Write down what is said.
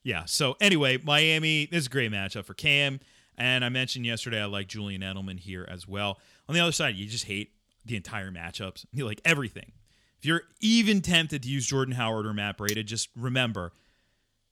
Yeah, so anyway, Miami, this is a great matchup for Cam, and I mentioned yesterday I like Julian Edelman here as well. On the other side, you just hate the entire matchups, you like everything. If you're even tempted to use Jordan Howard or Matt Brady, just remember,